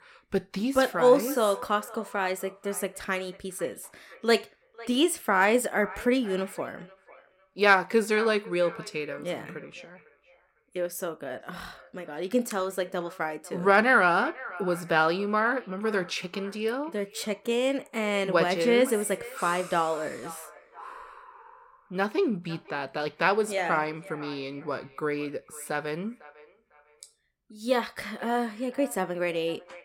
But these but fries. But also Costco fries, like there's like tiny pieces. Like these fries are pretty uniform. Yeah, because they're like real potatoes. Yeah. I'm pretty sure. It was so good. Oh my God. You can tell it was like double fried too. Runner up. Was Value Mart, remember their chicken deal? Their chicken and wedges, wedges it was like $5. Nothing beat that. that. Like, that was yeah. prime for me in, what, grade 7? Yuck. Uh, yeah, grade 7, grade 8. Mm-hmm.